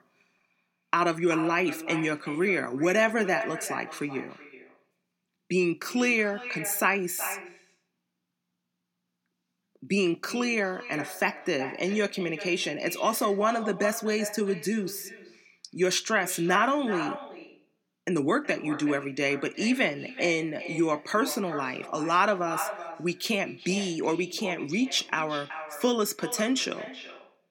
out of your life and your career, whatever that looks like for you. Being clear, concise, being clear and effective in your communication, it's also one of the best ways to reduce your stress, not only in the work that you do every day but even in your personal life a lot of us we can't be or we can't reach our fullest potential